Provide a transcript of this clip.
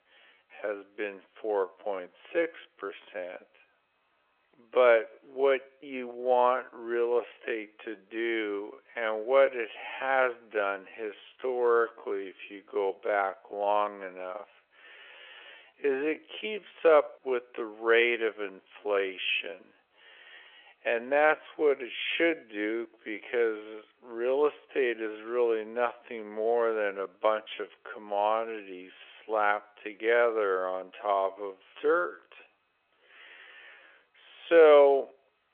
has been 4.6%. But what you want real estate to do, and what it has done historically, if you go back long enough, is it keeps up with the rate of inflation. And that's what it should do because real estate is really nothing more than a bunch of commodities slapped together on top of dirt. So